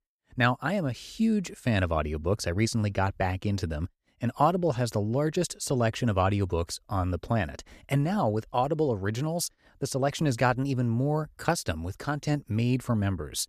Now, I am a huge fan of audiobooks. I recently got back into them. And Audible has the largest selection of audiobooks on the planet. And now with Audible Originals, the selection has gotten even more custom with content made for members.